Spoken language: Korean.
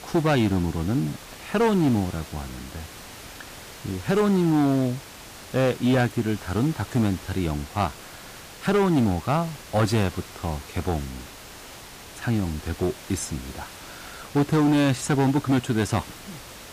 쿠바 이름으로는 헤로니모라고 하는데. 헤로니모의 이야기를 다룬 다큐멘터리 영화 헤로니모가 어제부터 개봉 상영되고 있습니다. 오태훈의 시세본부 금요초대석